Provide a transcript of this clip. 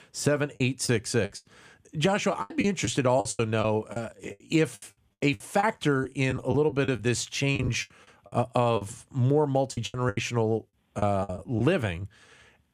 Joshua, I'd be interested to also know uh, if a factor in a little bit of this change uh, of more multi-generational uh, living